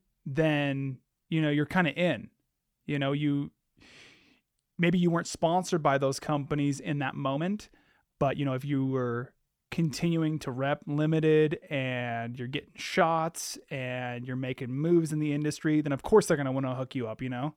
then you know you're kind of in you know you maybe you weren't sponsored by those companies in that moment but you know if you were continuing to rep limited and you're getting shots and you're making moves in the industry then of course they're going to want to hook you up you know